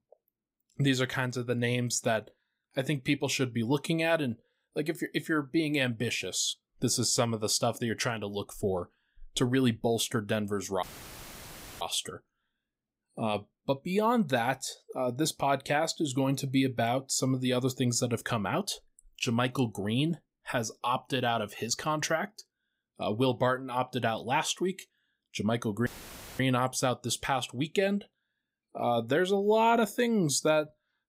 these are kinds of the names that I think people should be looking at. And like if you' if you're being ambitious, this is some of the stuff that you're trying to look for to really bolster Denver's roster. Uh, but beyond that, uh, this podcast is going to be about some of the other things that have come out, Jamichael Green has opted out of his contract. Uh, Will Barton opted out last week. Jermichael Green opts out this past weekend. Uh, there's a lot of things that